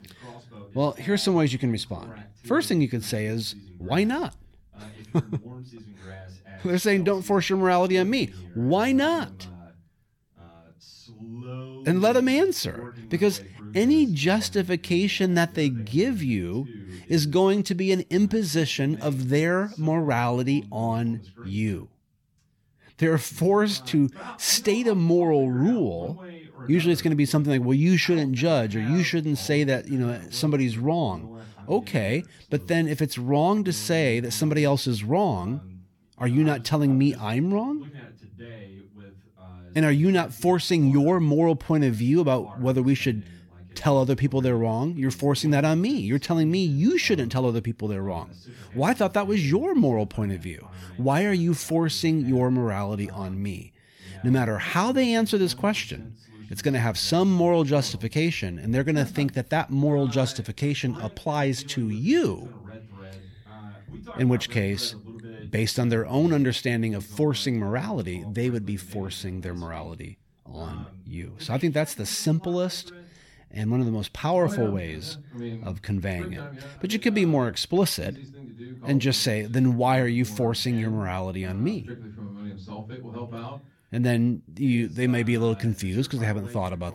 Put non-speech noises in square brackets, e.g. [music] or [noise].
Well, here's some ways you can respond. First thing you could say is, why not? [laughs] They're saying, don't force your morality on me. Why not? And let them answer because any justification that they give you is going to be an imposition of their morality on you they're forced to state a moral rule usually it's going to be something like well you shouldn't judge or you shouldn't say that you know somebody's wrong okay but then if it's wrong to say that somebody else is wrong are you not telling me i'm wrong and are you not forcing your moral point of view about whether we should tell other people they're wrong you're forcing that on me you're telling me you shouldn't tell other people they're wrong well, I thought that was your moral point of view. Why are you forcing your morality on me? No matter how they answer this question, it's going to have some moral justification, and they're going to think that that moral justification applies to you. In which case, based on their own understanding of forcing morality, they would be forcing their morality on you. So I think that's the simplest and one of the most powerful ways of conveying it. But you could be more explicit and just say then why are you forcing your morality on me and then you they may be a little confused because they haven't thought